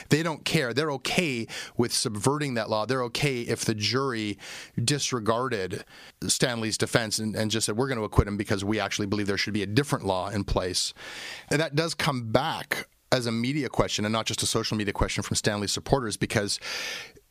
They don't care. They're okay with subverting that law. They're okay if the jury disregarded Stanley's defense and, and just said, we're going to acquit him because we actually believe there should be a different law in place. And that does come back as a media question and not just a social media question from Stanley's supporters, because